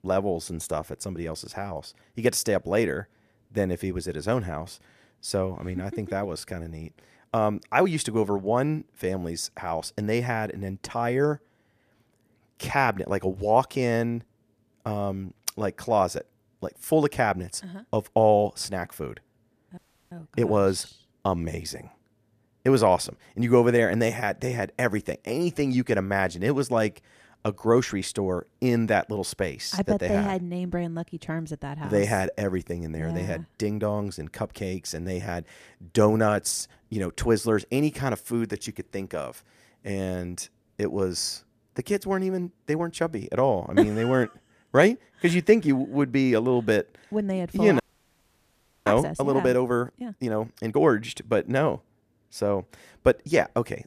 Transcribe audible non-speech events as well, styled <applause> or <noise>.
levels and stuff at somebody else's house he got to stay up later than if he was at his own house so i mean <laughs> i think that was kind of neat um, i used to go over one family's house and they had an entire cabinet like a walk-in um, like closet like full of cabinets uh-huh. of all snack food Oh gosh. It was amazing. It was awesome. And you go over there, and they had they had everything, anything you could imagine. It was like a grocery store in that little space. I that bet they, they had. had name brand Lucky Charms at that house. They had everything in there. Yeah. They had ding dongs and cupcakes, and they had donuts. You know, Twizzlers, any kind of food that you could think of. And it was the kids weren't even they weren't chubby at all. I mean, they weren't. <laughs> right because you think you would be a little bit when they had full you know access. a little yeah. bit over yeah. you know engorged but no so but yeah okay